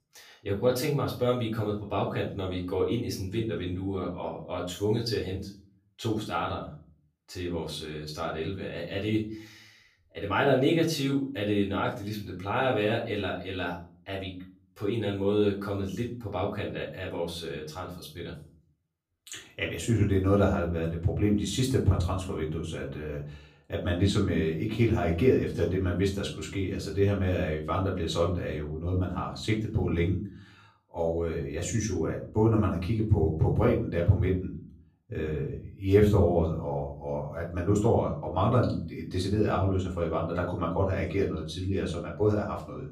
jeg kunne godt tænke mig at spørge, om vi er kommet på bagkanten, når vi går ind i sådan vintervindue og, og er tvunget til at hente to starter til vores øh, start 11. er, er det... Er det mig, der er negativ? Er det nøjagtigt, ligesom det plejer at være? Eller eller er vi på en eller anden måde kommet lidt på bagkant af vores trend for Jamen, Jeg synes jo, det er noget, der har været det problem de sidste par trends for Windows, at, at man ligesom ikke helt har ageret efter det, man vidste, der skulle ske. Altså det her med, at der bliver solgt, er jo noget, man har sigtet på længe. Og jeg synes jo, at både når man har kigget på, på bredden der på midten, Øh, i efteråret og, og at man nu står og mangler en decideret afløser for Evander, der kunne man godt have ageret noget tidligere, som man både havde haft noget